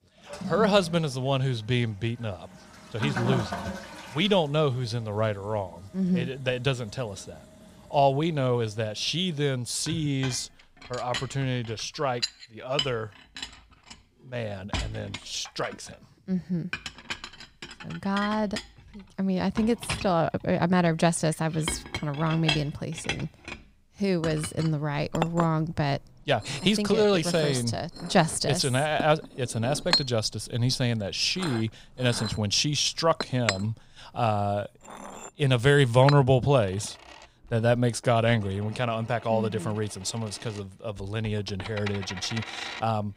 Her husband is the one who's being beaten up. So he's mm-hmm. losing. We don't know who's in the right or wrong. Mm-hmm. It, it, it doesn't tell us that. All we know is that she then sees her opportunity to strike the other man and then strikes him. Mm-hmm. So, God, he, I mean, I think it's still a, a matter of justice. I was kind of wrong, maybe, in placing. Who was in the right or wrong? But yeah, he's I think clearly it saying to justice. It's an, as, it's an aspect of justice, and he's saying that she, in essence, when she struck him, uh, in a very vulnerable place, that that makes God angry, and we kind of unpack all mm-hmm. the different reasons. Some of it's because of, of lineage and heritage, and she. Um,